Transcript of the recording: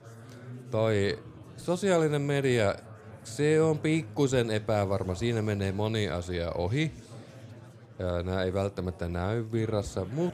Toi sosiaalinen media, se on pikkusen epävarma. Siinä menee moni asia ohi. Nämä ei välttämättä näy virrassa,